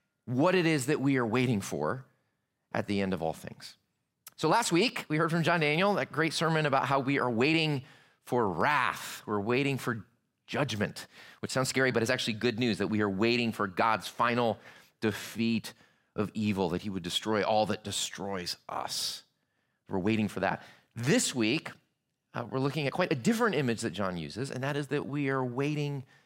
what it is that we are waiting for at the end of all things. So, last week we heard from John Daniel that great sermon about how we are waiting for wrath. We're waiting for judgment, which sounds scary, but it's actually good news that we are waiting for God's final defeat of evil, that he would destroy all that destroys us. We're waiting for that. This week, uh, we're looking at quite a different image that John uses, and that is that we are waiting